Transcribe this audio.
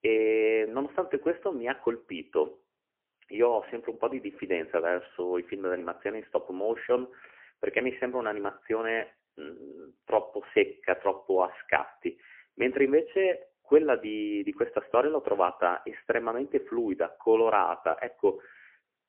E nonostante questo mi ha colpito. Io ho sempre un po' di diffidenza verso i film d'animazione in stop motion perché mi sembra un'animazione mh, troppo secca, troppo a scatti, mentre invece quella di, di questa storia l'ho trovata estremamente fluida, colorata. Ecco,